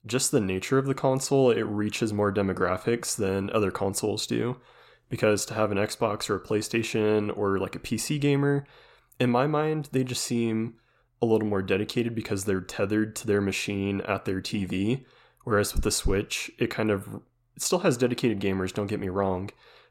just the nature of the console it reaches more demographics than other consoles do because to have an xbox or a playstation or like a pc gamer in my mind they just seem a little more dedicated because they're tethered to their machine at their tv whereas with the switch it kind of it still has dedicated gamers don't get me wrong